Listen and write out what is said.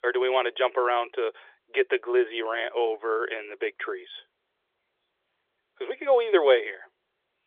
or do we want to jump around to get the glizzy rant over in the big trees? because we could go either way here